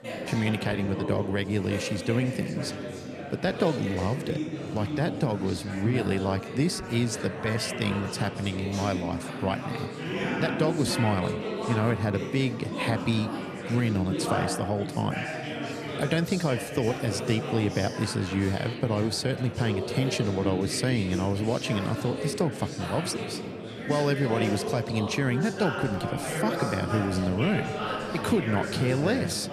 communicating with the dog regularly she's doing things but that dog loved it like that dog was really mm. like, this is the best thing that's happening in my life right now. That dog was smiling. You know, it had a big happy grin on its face the whole time. I don't think I've thought as deeply about this as you have, but I was certainly paying attention to what I was seeing and I was watching and I thought, this dog fucking loves this. While everybody was clapping and cheering, that dog couldn't give a fuck about who was in the room, it could not care less.